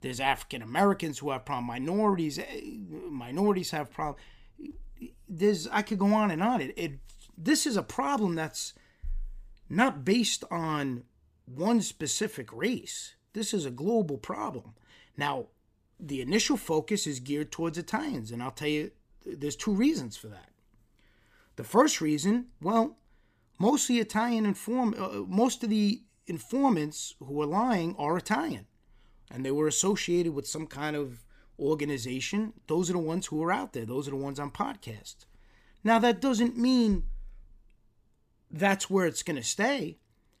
there's african americans who have problems minorities minorities have problems there's, I could go on and on. It, it, this is a problem that's not based on one specific race. This is a global problem. Now, the initial focus is geared towards Italians, and I'll tell you, there's two reasons for that. The first reason, well, mostly Italian inform, uh, most of the informants who are lying are Italian, and they were associated with some kind of organization those are the ones who are out there those are the ones on podcast now that doesn't mean that's where it's going to stay